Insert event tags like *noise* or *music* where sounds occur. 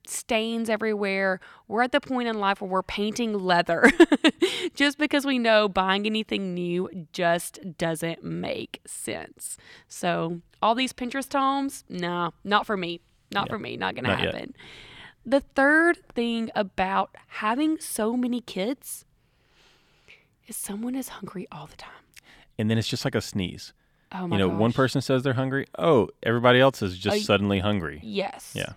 stains everywhere. We're at the point in life where we're painting leather. *laughs* just because we know buying anything new just doesn't make sense. So, all these Pinterest tomes, no, nah, not for me. Not yeah. for me. Not going to happen. Yet. The third thing about having so many kids is someone is hungry all the time. And then it's just like a sneeze. Oh my you know, gosh. one person says they're hungry. Oh, everybody else is just uh, suddenly hungry. Yes. Yeah.